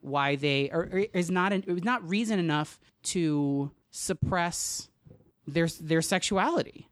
why they or, or is not an, it was not reason enough to suppress. Their their sexuality, mm-hmm.